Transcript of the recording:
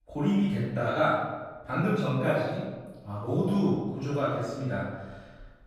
고립이 됐다가 방금 전까지 아, 모두 구조가 됐습니다.